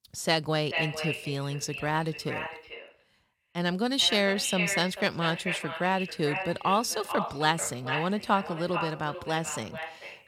segue into feelings of gratitude. And I'm going to share some Sanskrit mantras for gratitude, but also for blessing. I want to talk a little bit about blessing.